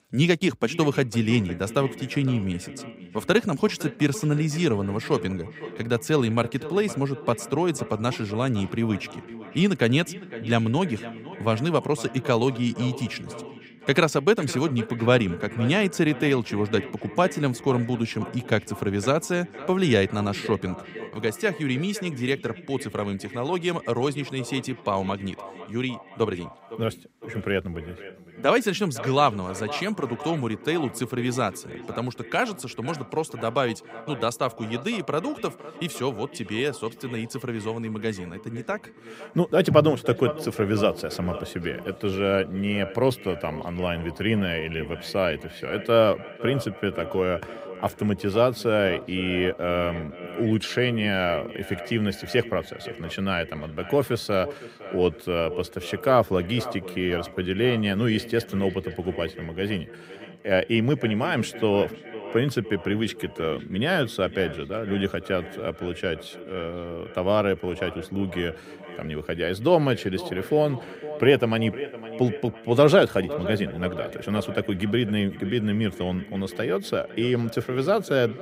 Никаких почтовых отделений, доставок в течение месяца. Во-вторых, нам хочется персонализированного шопинга, когда целый маркетплейс может подстроиться под наши желания и привычки. И, наконец, для многих важны вопросы экологии и этичности. Как раз об этом сегодня и поговорим. Как меняется ритейл, чего ждать покупателям в скором будущем и как цифровизация повлияет на наш шопинг. В гостях Юрий Мисник, директор по цифровым технологиям розничной сети «Паумагнит». Магнит». Юрий, добрый день. Здравствуйте. Очень приятно быть здесь. Давайте начнем с главного. Зачем продуктовому ритейлу цифровизация? Потому что кажется, что можно просто добавить, ну, доставку еды и продуктов, и все, вот тебе, собственно, и цифровизованный магазин. Это не так? Ну, давайте подумаем, что такое цифровизация сама по себе. Это же не просто там онлайн-витрина или веб-сайт и все. Это в принципе, такое автоматизация и э, улучшение эффективности всех процессов, начиная там от бэк-офиса, от поставщиков, логистики, распределения, ну и, естественно, опыта покупателя в магазине. И мы понимаем, что, в принципе, привычки-то меняются, опять же, да, люди хотят получать э, товары, получать услуги, там, не выходя из дома, через телефон, при этом они продолжают ходить в магазин иногда, то есть у нас вот такой гибридный гибридный мир, то он он остается и цифровизация,